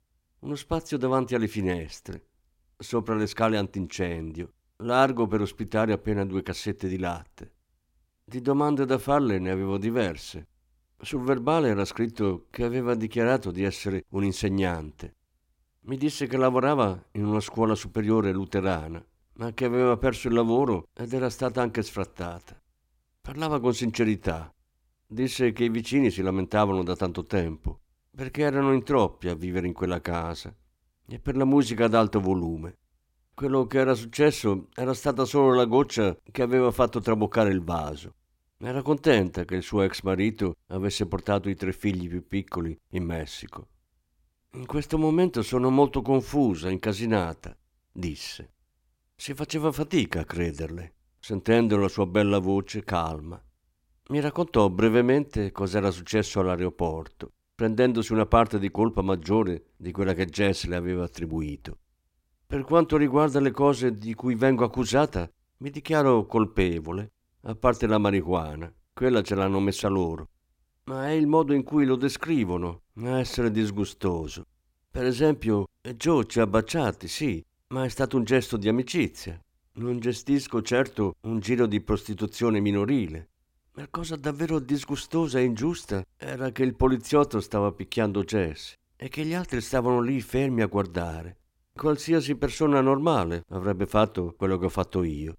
Uno spazio davanti alle finestre sopra le scale antincendio, largo per ospitare appena due cassette di latte. Di domande da farle ne avevo diverse. Sul verbale era scritto che aveva dichiarato di essere un insegnante. Mi disse che lavorava in una scuola superiore luterana, ma che aveva perso il lavoro ed era stata anche sfrattata. Parlava con sincerità. Disse che i vicini si lamentavano da tanto tempo, perché erano in troppi a vivere in quella casa e per la musica ad alto volume. Quello che era successo era stata solo la goccia che aveva fatto traboccare il vaso. Era contenta che il suo ex marito avesse portato i tre figli più piccoli in Messico. In questo momento sono molto confusa, incasinata, disse. Si faceva fatica a crederle, sentendo la sua bella voce calma. Mi raccontò brevemente cos'era successo all'aeroporto. Prendendosi una parte di colpa maggiore di quella che Jess le aveva attribuito. Per quanto riguarda le cose di cui vengo accusata, mi dichiaro colpevole. A parte la marijuana, quella ce l'hanno messa loro. Ma è il modo in cui lo descrivono a essere disgustoso. Per esempio, Gio ci ha baciati, sì, ma è stato un gesto di amicizia. Non gestisco certo un giro di prostituzione minorile. La cosa davvero disgustosa e ingiusta era che il poliziotto stava picchiando Jess e che gli altri stavano lì fermi a guardare. Qualsiasi persona normale avrebbe fatto quello che ho fatto io